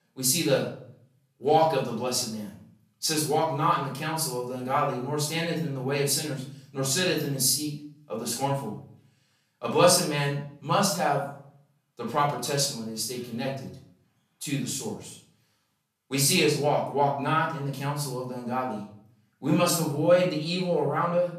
we see the Walk of the blessed man, it says, walk not in the counsel of the ungodly, nor standeth in the way of sinners, nor sitteth in the seat of the scornful. A blessed man must have the proper testimony to stay connected to the source. We see his walk. Walk not in the counsel of the ungodly. We must avoid the evil